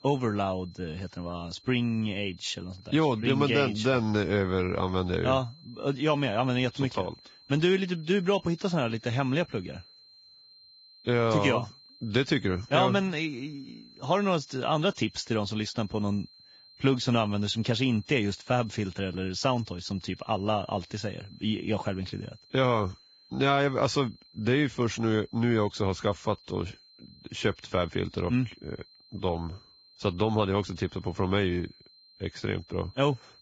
Overloud heter den va? Spring Age eller något sånt där. Ja, den, den överanvänder jag ju. Ja, jag med, jag använder jättemycket. Totalt. Men du är, lite, du är bra på att hitta sådana här lite hemliga pluggar. Ja, tycker jag. det tycker du. Ja, ja. Men, har du några andra tips till de som lyssnar på någon plugg som du använder som kanske inte är just fabfilter eller Soundtoys som typ alla alltid säger? Jag själv inkluderat. Ja, nej, ja, alltså det är ju först nu, nu jag också har skaffat och köpt fäbfilter och mm. de, så att de hade jag också tipsat på från mig är ju extremt bra. Oh.